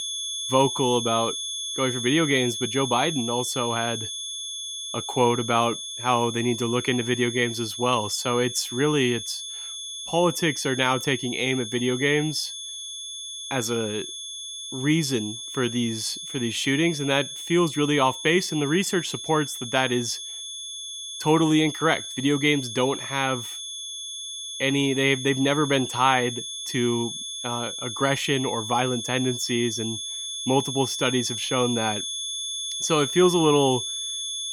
vocal about going for video games but joe biden also had a quote about how they need to look into video games as well so it's really it's politics are now taking aim at video games as a reason for these for these shootings and that feels really off base and the research supports that that is totally incorrect video games don't have any they've, they've never been tied to uh, aggression or violent tendencies and multiple studies have shown that so it feels a little